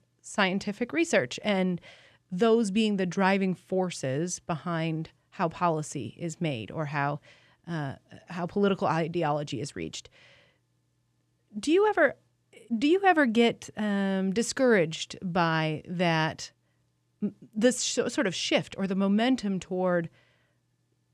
scientific research, and those being the driving forces behind how policy is made or how uh, how political ideology is reached, do you ever do you ever get um, discouraged by that this sh- sort of shift or the momentum toward